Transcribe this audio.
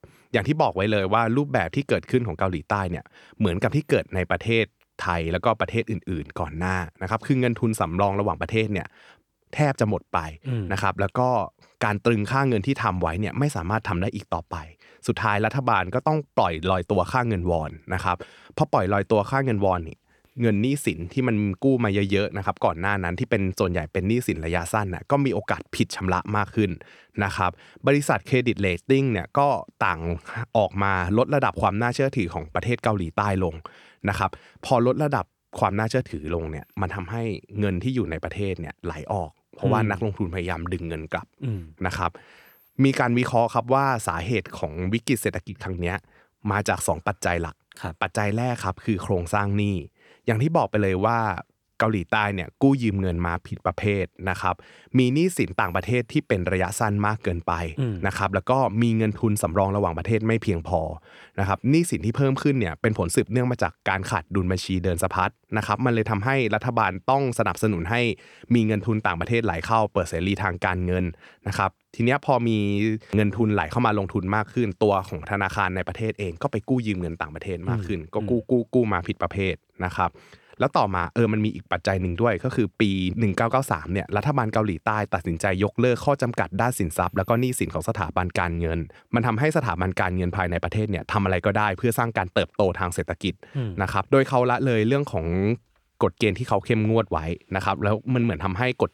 อย่างที่บอกไว้เลยว่ารูปแบบที่เกิดขึ้นของเกาหลีใต้เนี่ยเหมือนกับที่เกิดในประเทศไทยแล้วก็ประเทศอื่นๆก่อนหน้านะครับคือเงินทุนสำรองระหว่างประเทศเนี่ยแทบจะหมดไปนะครับแล้วก็การตรึงค่าเงินที่ทําไว้เนี่ยไม่สามารถทําได้อีกต่อไปสุดท้ายรัฐบาลก็ต้องปล่อยลอยตัวค่าเงินวอนนะครับพอปล่อยลอยตัวค่าเงินวอนนี่เงินหนี้สินที่มันกู้มาเยอะๆนะครับก่อนหน้านั้นที่เป็นส่วนใหญ่เป็นหนี้สินระยะสั้นน่ะก็มีโอกาสผิดชําระมากขึ้นนะครับบริษัทเครดิตเลตติ้งเนี่ยก็ต่างออกมาลดระดับความน่าเชื่อถือของประเทศเกาหลีใต้ลงนะครับพอลดระดับความน่าเชื่อถือลงเนี่ยมันทําให้เงินที่อยู่ในประเทศเนี่ยไหลออกเพราะว่านักลงทุนพยายามดึงเงินกลับนะครับมีการวิเคราะห์ครับว่าสาเหตุของวิกฤตเศรษฐกิจครั้งเนี้ยมาจากสองปัจจัยหลักปัจจัยแรกครับคือโครงสร้างหนี้อย่างที่บอกไปเลยว่าเกาหลีใต so so ้เนี่ยกู้ยืมเงินมาผิดประเภทนะครับมีหนี้สินต่างประเทศที่เป็นระยะสั้นมากเกินไปนะครับแล้วก็มีเงินทุนสำรองระหว่างประเทศไม่เพียงพอนะครับหนี้สินที่เพิ่มขึ้นเนี่ยเป็นผลสืบเนื่องมาจากการขาดดุลบัญชีเดินสะพัดนะครับมันเลยทําให้รัฐบาลต้องสนับสนุนให้มีเงินทุนต่างประเทศไหลเข้าเปิดเสรีทางการเงินนะครับทีนี้พอมีเงินทุนไหลเข้ามาลงทุนมากขึ้นตัวของธนาคารในประเทศเองก็ไปกู้ยืมเงินต่างประเทศมากขึ้นก็กู้กู้กู้มาผิดประเภทนะครับแล้วต่อมาเออมันมีอีกปัจจัยหนึ่งด้วยก็คือปี1993เนี่ยาารัฐบาลเกาหลีใต้ตัดสินใจยกเลิกข้อจํากัดด้านสินทรัพย์แล้วก็นี้สินของสถาบันการเงินมันทําให้สถาบันการเงินภายในประเทศเนี่ยทำอะไรก็ได้เพื่อสร้างการเติบโตทางเศรษฐกิจนะครับ <mm โดยเขาละเลยเรื่องของกฎเกณฑ์ที่เขาเข้มงวดไว้นะครับแล้วมันเหมือนทําให้กฎ